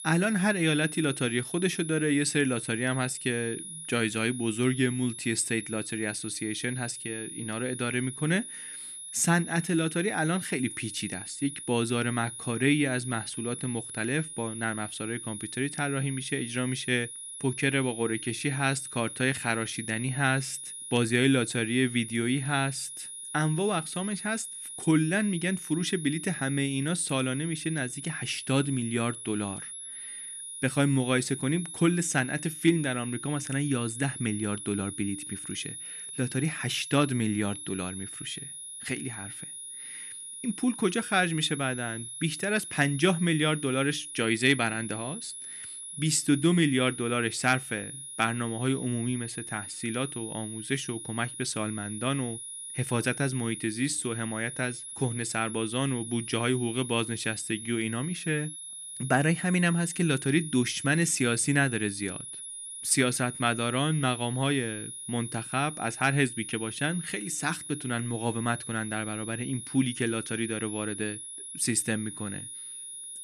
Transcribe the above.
الان هر ایالتی لاتاری خودش داره یه سری لاتاری هم هست که جایزه های بزرگ مولتی استیت لاتاری اسوسییشن هست که اینا رو اداره میکنه صنعت لاتاری الان خیلی پیچیده است یک بازار مکاره ای از محصولات مختلف با نرم افزارهای کامپیوتری طراحی میشه اجرا میشه پوکر با قرعه کشی هست کارت های خراشیدنی هست بازی های لاتاری ویدیویی هست انواع و اقسامش هست کلا میگن فروش بلیت همه اینا سالانه میشه نزدیک 80 میلیارد دلار بخوایم مقایسه کنیم کل صنعت فیلم در آمریکا مثلا 11 میلیارد دلار بلیت میفروشه لاتاری 80 میلیارد دلار میفروشه خیلی حرفه این پول کجا خرج میشه بعدا بیشتر از 50 میلیارد دلارش جایزه برنده هاست 22 میلیارد دلارش صرف برنامه های عمومی مثل تحصیلات و آموزش و کمک به سالمندان و حفاظت از محیط زیست و حمایت از کهنه سربازان و بودجه حقوق بازنشستگی و اینا میشه برای همین هم هست که لاتاری دشمن سیاسی نداره زیاد سیاست مداران مقام های منتخب از هر حزبی که باشن خیلی سخت بتونن مقاومت کنن در برابر این پولی که لاتاری داره وارد سیستم میکنه